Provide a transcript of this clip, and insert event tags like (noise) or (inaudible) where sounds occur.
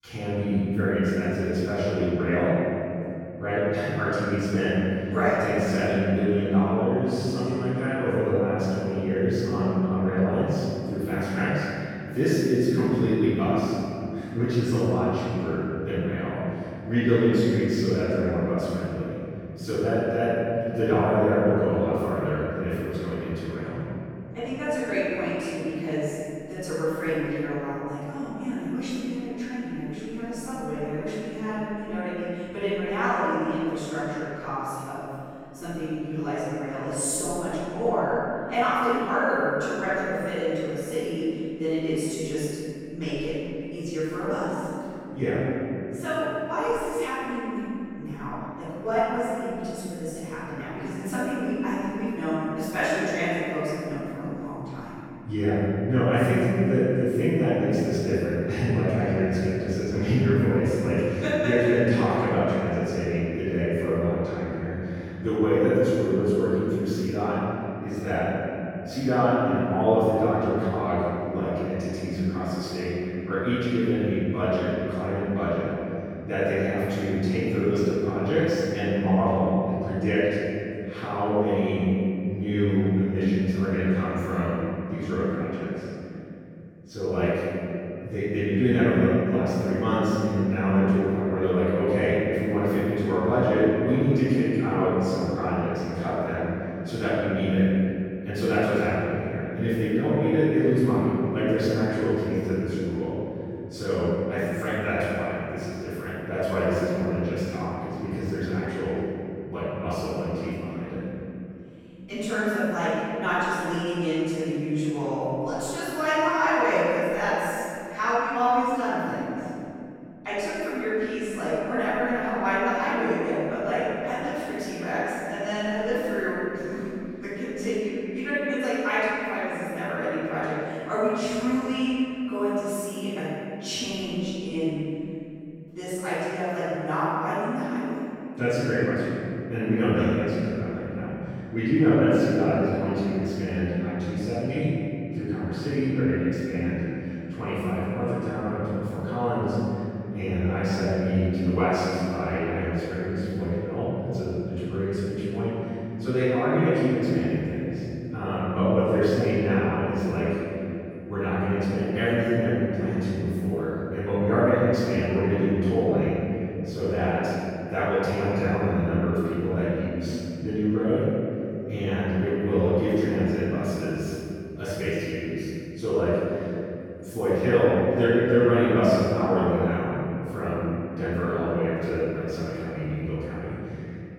can be very expensive, especially rail, right? RTD spent, right. I think seven billion dollars, something like that, over the last 20 years on on rail lines through fast tracks. This is completely bus, which is a lot cheaper than rail, rebuilding streets so that they're more bus friendly. So that that the dollar there will go a lot farther than if it was going into rail. I think that's a great point too because that's a refrain we hear a lot like oh man I wish that we had a train I wish we had a subway I wish we had a, you know what I mean but in reality the infrastructure cost of something utilizing rail is so much more and often harder to retrofit into a city than it is to just make it easier for a bus. Yeah. So why is this happening now? Like what was the impetus for this to happen now? Because it's something we I think we've known, especially transit folks have known for a long time. Yeah. No, I think the the thing that makes this different, and like I hear the skepticism in your voice, like (laughs) there's been talk about transit saving the day for a long time here. The way that this rule is working through CDOT is that CDOT and all of the Dr. Cog-like entities across the state are each given a budget, a climate budget. That they have to take their list of projects and model and predict how many new emissions are going to come from these road projects. So, like, they, they've been doing that over the last three months, and now they're to a point where they're like, okay, if we want to fit into our budget, we need to kick out some projects and cut them so that we meet it. And so that's what's happening here. And if they don't meet it, they lose money. Like, there's some actual teeth to this rule. So I, th- fr- That's why this is different. That's why this is more than just talk. It's because there's actual like muscle and teeth behind it. In terms of like not just leaning into the usual, let's just widen the highway because that's how we've always done things. I took from your piece like we're never going to ha- widen the highway again. But like I live through T Rex and then I live through (laughs) the continued. You know what I mean? It's like I twenty five is this never ending project. Are we truly going to see a Change in this idea of like not widening the highway? That's a great question. And we don't know the answer to that right now. We do know that CDOT is going to expand I 270 through Commerce City. They're going to expand 25 north of town up toward Fort Collins and I 70 to the west by Idaho Springs, Floyd Hill. That's a notorious pinch point. So they are going to keep expanding things. Um, but what they're saying now is like, we're not going to expand everything that we had planned to before, and what we are going to expand, we're going to do a toll lane, so that that will tamp down on the number of people that use the new road, and it will give transit buses a space to use. So, like Floyd Hill, they're they're running buses hourly now from Denver all the way up to like Summit County and Eagle County,